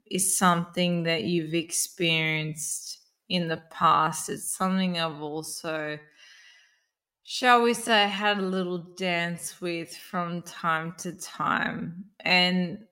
is something that you've experienced in the past it's something I've also shall we say had a little dance with from time to time and